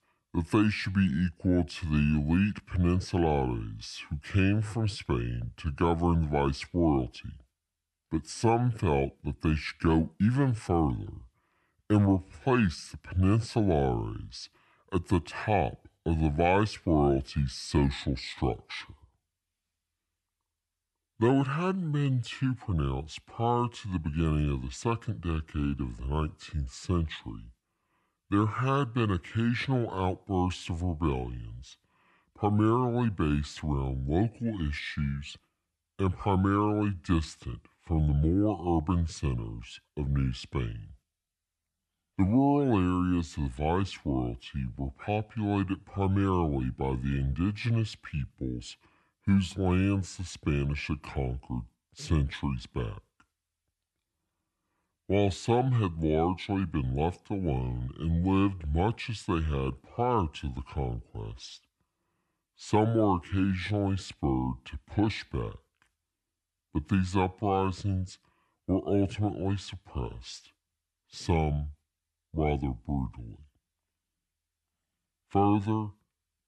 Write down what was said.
that they should be equal to the elite peninsulares who came from Spain to govern the Viceroyalty, but some felt that they should go even further and replace the peninsulares at the top of the Viceroyalty's social structure. Though it hadn't been too pronounced prior to the beginning of the second decade of the 19th century, there had been occasional outbursts of rebellions, primarily based around local issues and primarily distant from the more urban centers of New Spain. The rural areas of the Viceroyalty were populated primarily by the indigenous peoples whose lands the Spanish had conquered centuries back. While some had largely been left alone and lived much as they had prior to the conquest, some were occasionally spurred to push back, but these uprisings were ultimately suppressed, some rather brutally. Further,